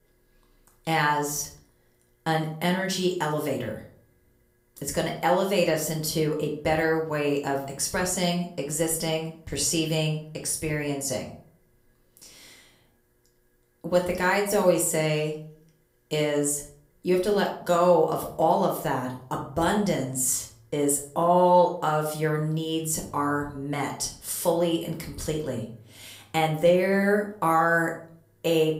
as an energy elevator. It's going to elevate us into a better way of expressing, existing, perceiving, experiencing. What the guides always say is you have to let go of all of that. Abundance is all of your needs are met fully and completely. And there are a